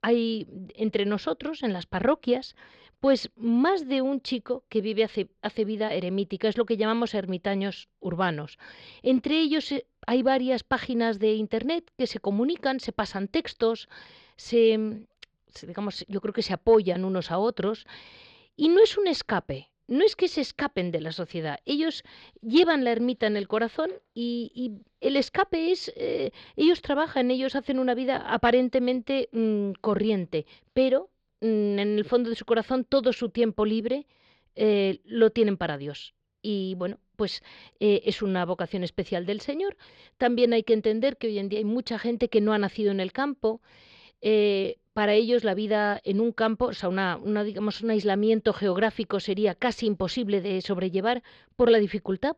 hay entre nosotros, en las parroquias, pues más de un chico que vive hace, hace vida eremítica, es lo que llamamos ermitaños urbanos. Entre ellos eh, hay varias páginas de internet que se comunican, se pasan textos, se, se digamos, yo creo que se apoyan unos a otros y no es un escape. No es que se escapen de la sociedad, ellos llevan la ermita en el corazón y, y el escape es, eh, ellos trabajan, ellos hacen una vida aparentemente mmm, corriente, pero mmm, en el fondo de su corazón todo su tiempo libre eh, lo tienen para Dios. Y bueno, pues eh, es una vocación especial del Señor. También hay que entender que hoy en día hay mucha gente que no ha nacido en el campo. Eh, para ellos la vida en un campo, o sea, una, una digamos un aislamiento geográfico sería casi imposible de sobrellevar por la dificultad,